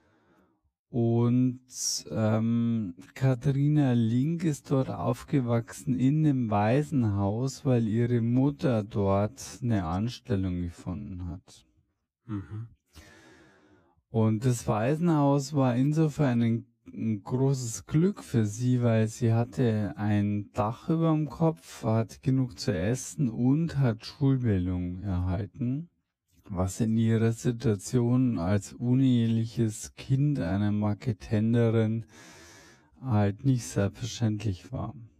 Und ähm, Katharina Link ist dort aufgewachsen in dem Waisenhaus, weil ihre Mutter dort eine Anstellung gefunden hat. Mhm. Und das Waisenhaus war insofern ein, ein großes Glück für sie, weil sie hatte ein Dach über dem Kopf, hat genug zu essen und hat Schulbildung erhalten, was in ihrer Situation als uneheliches Kind einer Marketenderin halt nicht selbstverständlich war.